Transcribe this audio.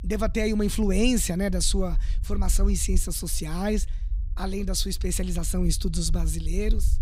deva ter aí uma influência né da sua formação em ciências sociais além da sua especialização em estudos brasileiros